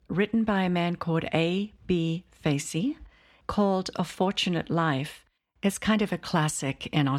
written by a man called A. B. Facey called A Fortunate Life. It's kind of a classic in